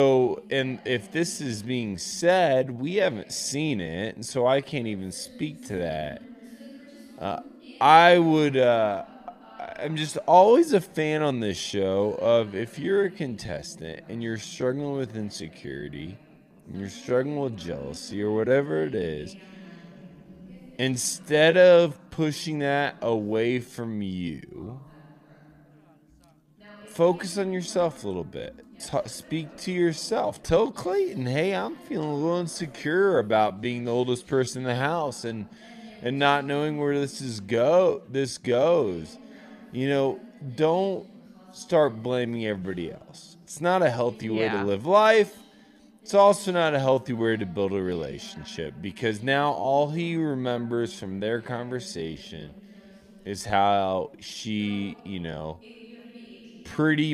and if this is being said we haven't seen it and so i can't even speak to that uh, i would uh, i'm just always a fan on this show of if you're a contestant and you're struggling with insecurity and you're struggling with jealousy or whatever it is instead of pushing that away from you focus on yourself a little bit Talk, speak to yourself tell clayton hey i'm feeling a little insecure about being the oldest person in the house and and not knowing where this is go this goes you know don't start blaming everybody else. It's not a healthy way yeah. to live life. It's also not a healthy way to build a relationship because now all he remembers from their conversation is how she, you know, pretty